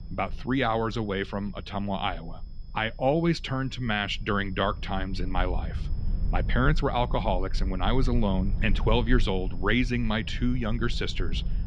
about three hours away from Ottumwa, Iowa. I always turned to MASH during dark times in my life. My parents were alcoholics, and when I was alone and 12 years old, raising my two younger sisters,